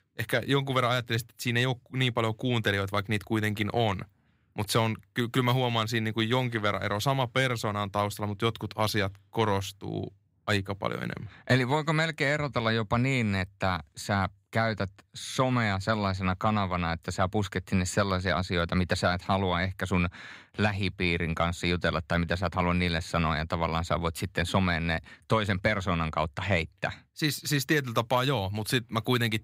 ehkä jonkun verran ajattelisin, että siinä ei ole niin paljon kuuntelijoita, vaikka niitä kuitenkin on. Mutta ky- kyllä mä huomaan siinä niinku jonkin verran ero Sama personaan on taustalla, mutta jotkut asiat korostuu aika paljon enemmän. Eli voiko melkein erotella jopa niin, että sä käytät somea sellaisena kanavana, että sä pusket sinne sellaisia asioita, mitä sä et halua ehkä sun lähipiirin kanssa jutella tai mitä sä et halua niille sanoa ja tavallaan sä voit sitten someen ne toisen persoonan kautta heittää. Siis, siis tietyllä tapaa joo, mutta sitten mä kuitenkin